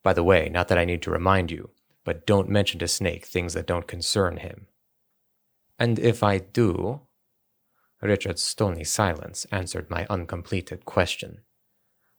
By the way, not that I need to remind you, but don't mention to Snake things that don't concern him. And if I do? Richard's stony silence answered my uncompleted question.